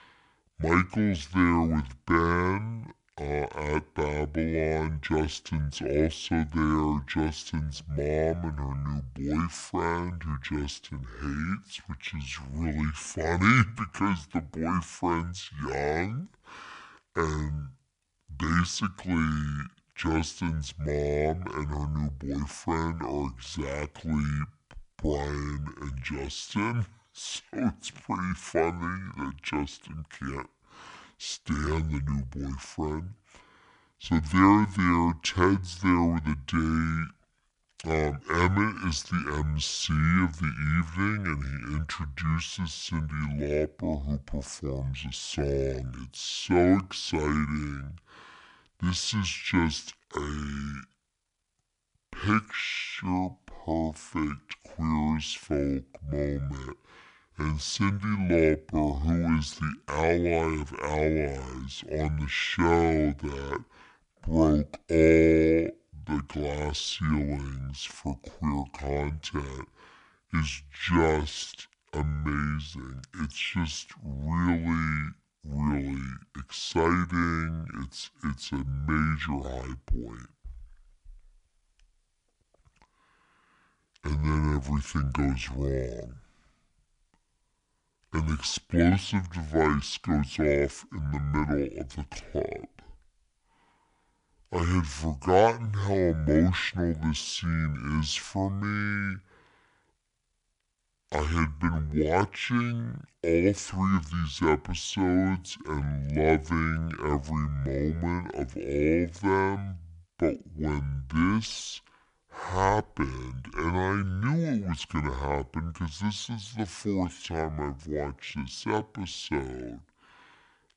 Michael's there with Ben uh, at Babylon. Justin's also there. Justin's mom and her new boyfriend, who Justin hates, which is really funny because the boyfriend's young. And basically, Justin's mom and her new boyfriend are exactly Brian and Justin. So it's pretty funny that Justin can't stand the new boyfriend. So they're there, Ted's there with a date. Um, Emmett is the MC of the evening and he introduces Cindy Lauper who performs a song. It's so exciting. This is just a picture perfect Queer as Folk moment. And Cindy Lauper, who is the ally of allies on the show that broke all the glass ceilings for queer content is just amazing. It's just really, really exciting. It's, it's a major high point. And then everything goes wrong. An explosive device goes off in the middle of the club. I had forgotten how emotional this scene is for me. I had been watching all three of these episodes and loving every moment of all of them. But when this happened, and I knew it was gonna happen, because this is the fourth time I've watched this episode,